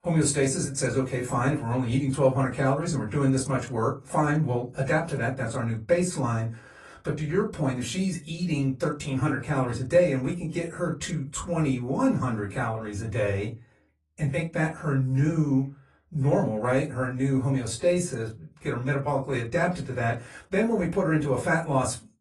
homeostasis. It says, okay, fine. If we're only eating 1200 calories and we're doing this much work, fine. We'll adapt to that. That's our new baseline. But to your point, if she's eating 1300 calories a day and we can get her to 2100 calories a day and make that her new Normal, right? Her new homeostasis get her metabolically adapted to that. Then, when we put her into a fat loss